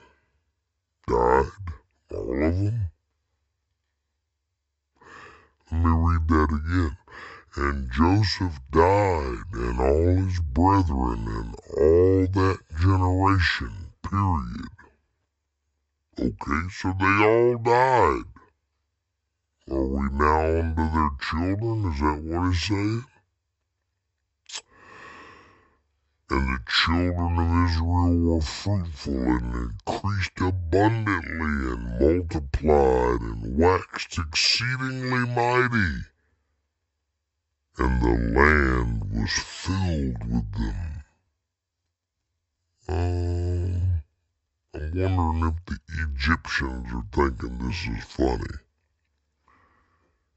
died, all of them let me read that again and joseph died and all his brethren and all that generation period okay so they all died. are we now unto their children is that what he's saying and the children of israel were fruitful and increased abundantly and multiplied and waxed exceedingly mighty and the land was filled with them. um i'm wondering if the egyptians are thinking this is funny